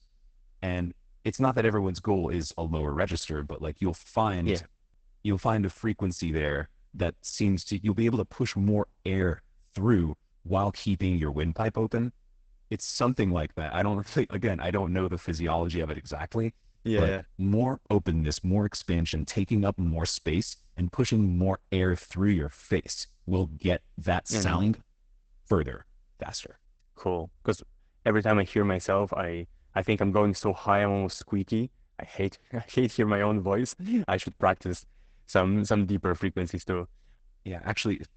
And it's not that everyone's goal is a lower register, but like you'll find, yeah. you'll find a frequency there that seems to you'll be able to push more air through while keeping your windpipe open. It's something like that. I don't really again, I don't know the physiology of it exactly. Yeah, but yeah. more openness, more expansion, taking up more space and pushing more air through your face will get that yeah, sound no. further faster. Cool. Because every time I hear myself I I think I'm going so high I'm almost squeaky. I hate I hate hear my own voice. I should practice some, some deeper frequencies too. Yeah, actually,